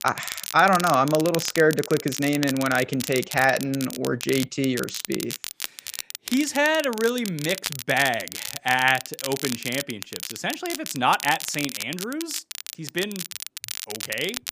I I don't know. I'm a little scared to click his name in when I can take Hatton or JT or Speeth. He's had a really mixed bag at Open Championships. Essentially, if it's not at St Andrews, he's been okay.